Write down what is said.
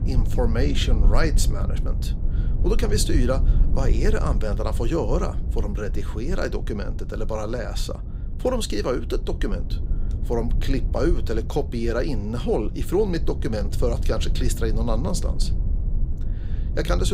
Information Rights Management. Och då kan vi styra vad är det är användarna får göra. Får de redigera i dokumentet eller bara läsa? Får de skriva ut ett dokument? Får de klippa ut eller kopiera innehåll ifrån mitt dokument för att kanske klistra in någon annanstans? Jag kan